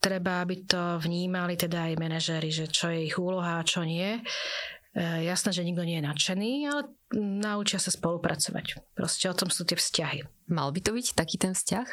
treba aby to vnímali teda aj manažéri, že čo je ich úloha a čo nie. E, Jasné, že nikto nie je nadšený, ale m, naučia sa spolupracovať. Proste o tom sú tie vzťahy. Mal by to byť taký ten vzťah